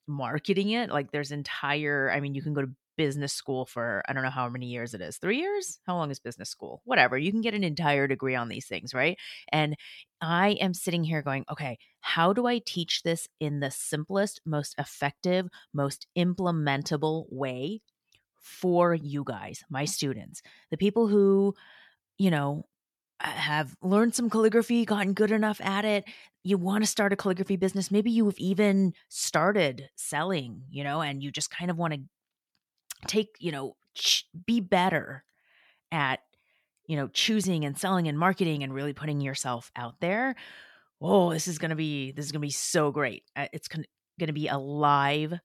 marketing it like there's entire i mean you can go to Business school for, I don't know how many years it is. Three years? How long is business school? Whatever. You can get an entire degree on these things, right? And I am sitting here going, okay, how do I teach this in the simplest, most effective, most implementable way for you guys, my students, the people who, you know, have learned some calligraphy, gotten good enough at it, you want to start a calligraphy business. Maybe you have even started selling, you know, and you just kind of want to take you know ch- be better at you know choosing and selling and marketing and really putting yourself out there oh this is gonna be this is gonna be so great it's con- gonna be a live